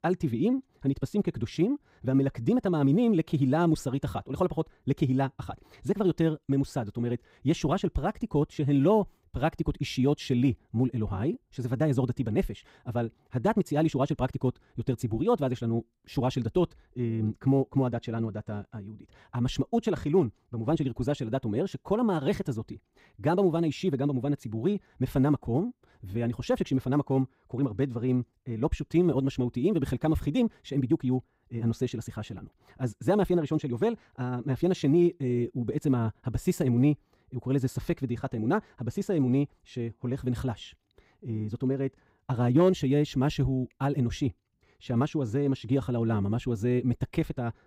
על-טבעיים, הנתפסים כקדושים, והמלכדים את המאמינים לקהילה מוסרית אחת, או לכל הפחות לקהילה אחת. זה כבר יותר ממוסד. זאת אומרת, יש שורה של פרקטיקות שהן לא פרקטיקות אישיות שלי מול אלוהיי, שזה ודאי אזור דתי בנפש, אבל הדת מציעה לי שורה של פרקטיקות יותר ציבוריות, ואז יש לנו שורה של דתות. כמו, כמו הדת שלנו, הדת היהודית. המשמעות של החילון, במובן של רכוזה של הדת, אומר שכל המערכת הזאת, גם במובן האישי וגם במובן הציבורי, מפנה מקום, ואני חושב שכשהיא מפנה מקום, קורים הרבה דברים לא פשוטים, מאוד משמעותיים, ובחלקם מפחידים שהם בדיוק יהיו הנושא של השיחה שלנו. אז זה המאפיין הראשון של יובל, המאפיין השני אה, הוא בעצם ה, הבסיס האמוני, הוא קורא לזה ספק ודעיכת האמונה, הבסיס האמוני שהולך ונחלש. אה, זאת אומרת, הרעיון שיש משהו על אנושי. שהמשהו הזה משגיח על העולם, המשהו הזה מתקף את